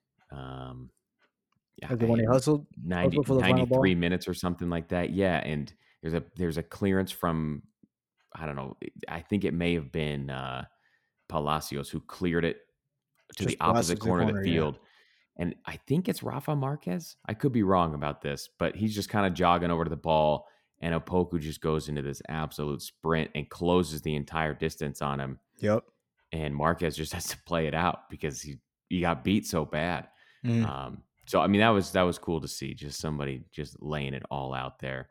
Um, yeah, the I one he hustled, 90, hustled 93 three minutes or something like that. Yeah, and there's a there's a clearance from I don't know. I think it may have been uh, Palacios who cleared it to just the opposite corner, the corner of the field yeah. and i think it's rafa marquez i could be wrong about this but he's just kind of jogging over to the ball and opoku just goes into this absolute sprint and closes the entire distance on him yep and marquez just has to play it out because he he got beat so bad mm. um so i mean that was that was cool to see just somebody just laying it all out there